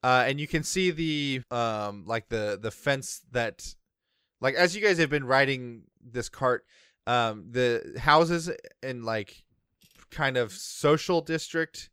and you can see the um like the the fence that like as you guys have been riding this cart um the houses and like kind of social district